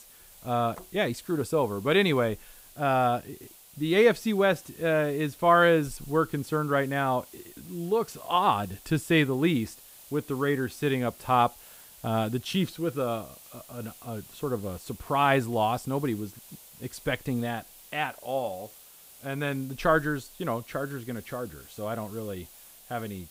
uh yeah he screwed us over but anyway uh the AFC West, uh, as far as we're concerned right now, it looks odd to say the least. With the Raiders sitting up top, uh, the Chiefs with a, a, a, a sort of a surprise loss—nobody was expecting that at all—and then the Chargers—you know, Chargers gonna charger. So I don't really have